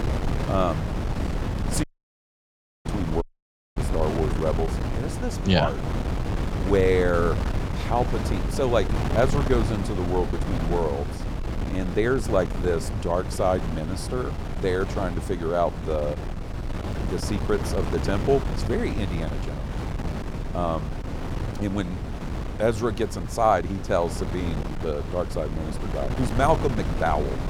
Um, so Between Worlds episode of Star Wars Rebels. There's this part. Yeah. Where palpatine so like Ezra goes into the World Between Worlds and there's like this dark side minister there trying to figure out the the secrets of the temple. It's very Indiana Jones. Um, and when Ezra gets inside, he tells Sabine, the dark side minister guy, who's Malcolm McDowell,